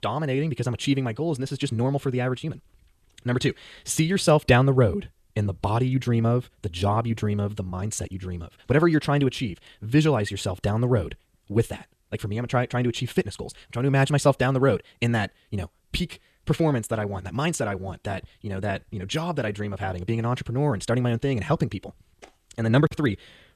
dominating, because I'm achieving my goals, and this is just normal for the average human. Number two, see yourself down the road in the body you dream of the job you dream of, the mindset you dream of, whatever you're trying to achieve, visualize yourself down the road with that. Like for me, I'm trying to achieve fitness goals. I'm trying to imagine myself down the road in that you know peak performance that I want, that mindset I want, that you know that you know job that I dream of having of being an entrepreneur and starting my own thing and helping people. And then number three,